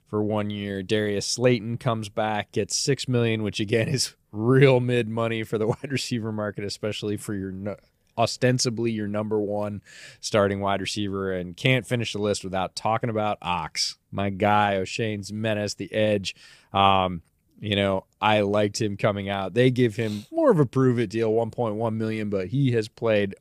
for one year darius slayton comes back gets six million which again is real mid money for the wide receiver market especially for your no- ostensibly your number one starting wide receiver and can't finish the list without talking about ox my guy o'shane's menace the edge um you know i liked him coming out they give him more of a prove it deal 1.1 $1. $1 million but he has played